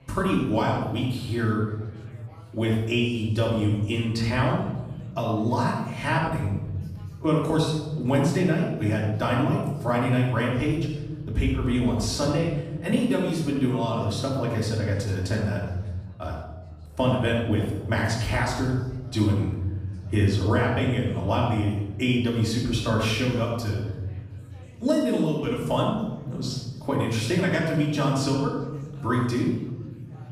pretty wild week here with AEW in town. A lot happening. But of course, Wednesday night, we had Dynamite, Friday night, Rampage, the pay-per-view on Sunday. And AEW's been doing a lot of other stuff. Like I said, I got to attend that uh, fun event with Max Caster doing his rapping. And a lot of the AEW superstars showed up to lend in a little bit of fun. It was quite interesting. I got to meet John Silver. Great dude.